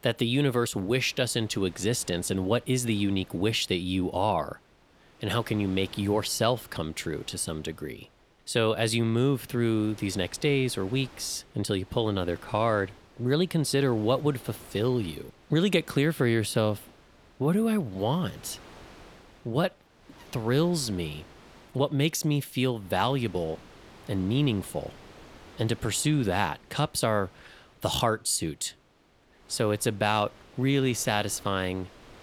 that the universe wished us into existence. And what is the unique wish that you are? And how can you make yourself come true to some degree? So, as you move through these next days or weeks until you pull another card, really consider what would fulfill you. Really get clear for yourself what do I want? What thrills me? What makes me feel valuable and meaningful? And to pursue that, cups are the heart suit. So, it's about really satisfying